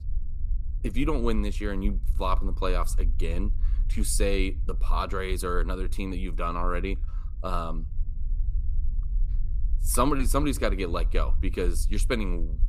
If you don't win this year and you flop in the playoffs again, to say the Padres or another team that you've done already, um, somebody somebody's got to get let go because you're spending